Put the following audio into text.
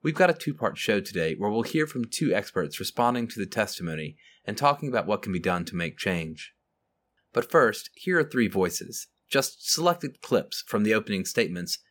We've got a two part show today where we'll hear from two experts responding to the testimony and talking about what can be done to make change. But first, here are three voices, just selected clips from the opening statements